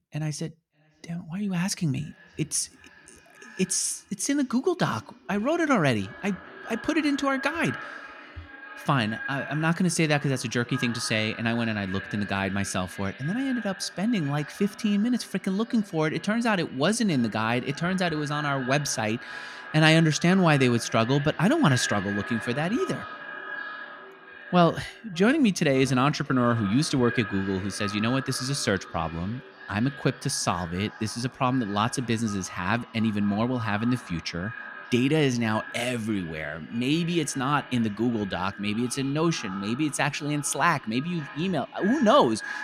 and i said damn why are you asking me it's it's it's in the google doc i wrote it already i i put it into our guide Fine, I, I'm not going to say that because that's a jerky thing to say. And I went and I looked in the guide myself for it. And then I ended up spending like 15 minutes freaking looking for it. It turns out it wasn't in the guide. It turns out it was on our website. And I understand why they would struggle, but I don't want to struggle looking for that either. Well, joining me today is an entrepreneur who used to work at Google who says, you know what? This is a search problem. I'm equipped to solve it. This is a problem that lots of businesses have and even more will have in the future. Data is now everywhere. Maybe it's not in the Google Doc. Maybe it's in Notion. Maybe it's actually in Slack. Maybe you've emailed. Who knows?